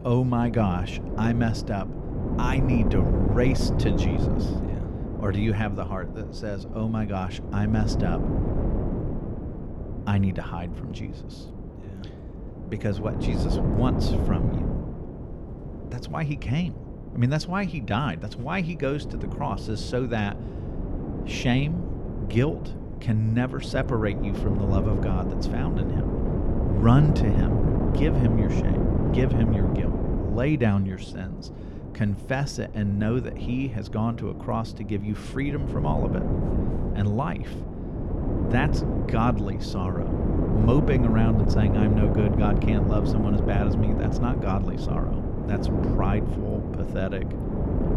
oh my gosh, I messed up. I need to race to Jesus? Yeah. Or do you have the heart that says, oh my gosh, I messed up. I need to hide from Jesus? Yeah. Because what Jesus wants from you, that's why he came. I mean, that's why he died. That's why he goes to the cross, is so that shame, guilt can never separate you from the love of God that's found in him. Run to him, give him your shame, give him your guilt, lay down your sins, confess it, and know that he has gone to a cross to give you freedom from all of it hmm. and life. That's godly sorrow. Moping around and saying, I'm no good, God can't love someone as bad as me. That's not godly sorrow, that's yeah. prideful, pathetic,